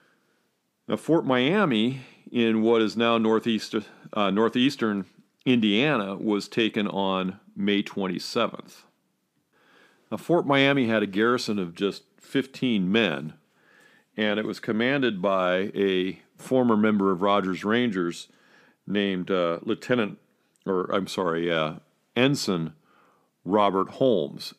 Now, Fort Miami, in what is now northeast, uh, northeastern Indiana, was taken on May 27th. Now, Fort Miami had a garrison of just 15 men and it was commanded by a former member of rogers rangers named uh, lieutenant or i'm sorry uh, ensign robert holmes